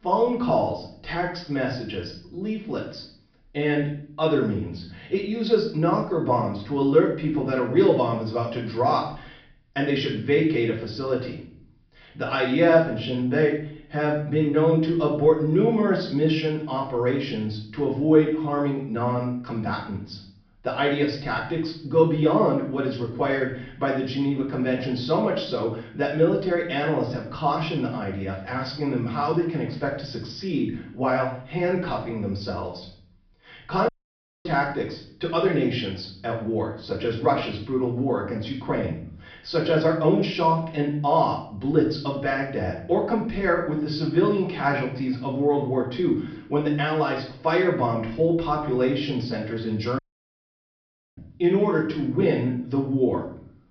phone calls, text messages, leaflets, and other means. It uses knocker bombs to alert people that a real bomb is about to drop. And they should vacate a facility. The IDF and Shin have been known to abort numerous mission operations to avoid harming non-combatants. The IDF's tactics go beyond what is required by the Geneva Convention, so much so that military analysts have cautioned the IDF, asking them how they can expect to succeed while handcuffing themselves. Contrast tactics to other nations at war, such as Russia's brutal war against Ukraine such as our own shock and awe blitz of Baghdad, or compare with the civilian casualties of World War II when the Allies firebombed whole population centers in Germany in order to win the war.